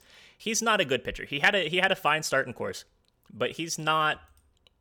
He's not a good pitcher. He had a he had a fine start in course, but he's not